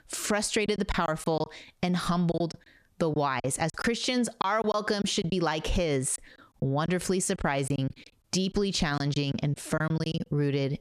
frustrated the powerful, and humbled the wise. As Christians, our welcome should be like his. Wonderfully surprising deeply challenging and firmly rooted